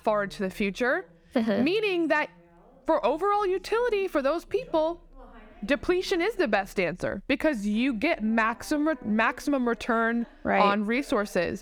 far into the future. meaning that for overall utility for those people depletion is the best answer because you get maximum re- maximum return right. on resources